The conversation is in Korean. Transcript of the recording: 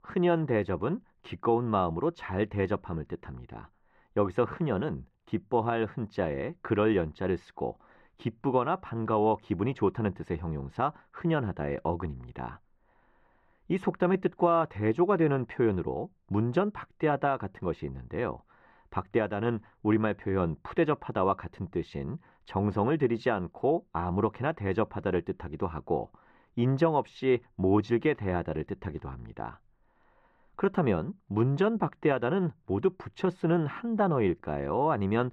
흔연대접은 기꺼운 마음으로 잘 대접함을 뜻합니다. 여기서 흔연은 기뻐할 흔자에 그럴 연자를 쓰고 기쁘거나 반가워 기분이 좋다는 뜻의 형용사 흔연하다의 어근입니다. 이 속담의 뜻과 대조가 되는 표현으로 문전박대하다 같은 것이 있는데요.박대하다는 우리말 표현 푸대접하다와 같은 뜻인 정성을 들이지 않고 아무렇게나 대접하다를 뜻하기도 하고 인정 없이 모질게 대하다를 뜻하기도 합니다.그렇다면 문전박대하다는 모두 붙여 쓰는 한 단어일까요?아니면